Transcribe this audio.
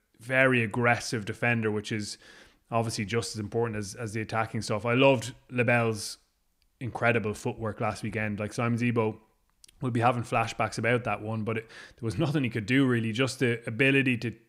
very aggressive defender which is obviously just as important as, as the attacking stuff. I loved LaBelle's incredible footwork last weekend. Like Simon Zebo will be having flashbacks about that one, but it, there was nothing he could do really, just the ability to